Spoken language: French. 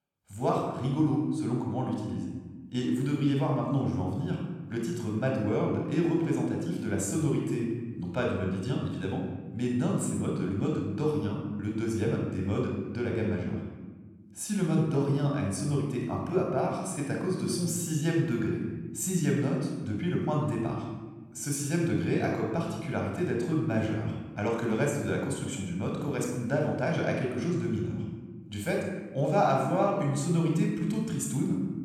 voire rigolo selon comment on l'utilise. Et vous devriez voir maintenant où je veux en venir, le titre Mad World est représentatif de la sonorité, non pas du mode lydien évidemment, mais d'un de ces modes, le mode dorien, le deuxième des modes de la gamme majeure. Si le mode dorien a une sonorité un peu à part, c'est à cause de son sixième degré, sixième note depuis le point de départ. Ce sixième degré a comme particularité d'être majeur, alors que le reste de la construction du mode correspond davantage à quelque chose de mineur. Du fait, on va avoir une sonorité plutôt tristoun